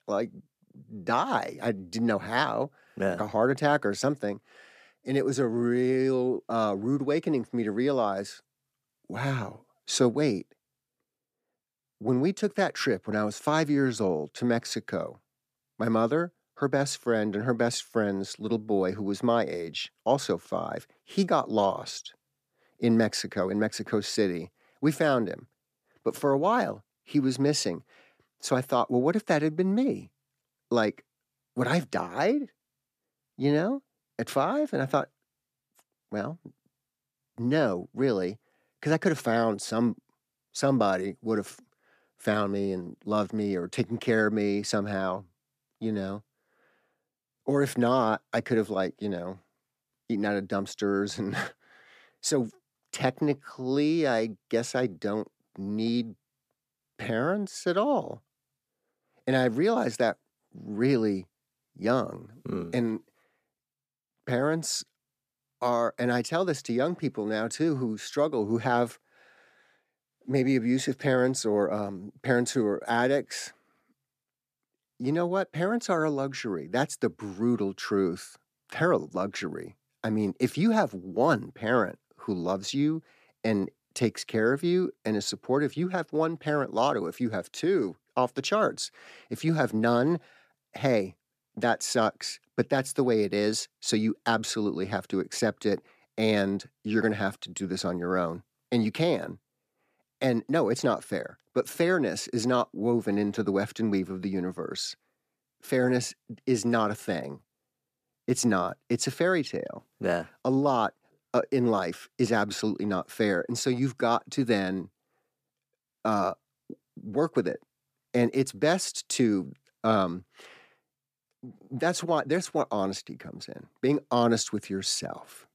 like die. I didn't know how, yeah. like a heart attack or something. And it was a real uh, rude awakening for me to realize wow, so wait. When we took that trip when I was five years old to Mexico, my mother, her best friend, and her best friend's little boy, who was my age, also five, he got lost. In Mexico, in Mexico City. We found him. But for a while he was missing. So I thought, well, what if that had been me? Like, would I have died? You know, at five? And I thought, well, no, really. Cause I could've found some somebody would have found me and loved me or taken care of me somehow, you know. Or if not, I could have like, you know, eaten out of dumpsters and so Technically, I guess I don't need parents at all. And I realized that really young. Mm. And parents are, and I tell this to young people now too who struggle, who have maybe abusive parents or um, parents who are addicts. You know what? Parents are a luxury. That's the brutal truth. They're a luxury. I mean, if you have one parent, who loves you and takes care of you and is supportive? You have one parent lotto. If you have two, off the charts. If you have none, hey, that sucks, but that's the way it is. So you absolutely have to accept it. And you're going to have to do this on your own. And you can. And no, it's not fair. But fairness is not woven into the weft and weave of the universe. Fairness is not a thing. It's not. It's a fairy tale. Yeah. A lot. Uh, in life is absolutely not fair and so you've got to then uh work with it and it's best to um that's why that's what honesty comes in being honest with yourself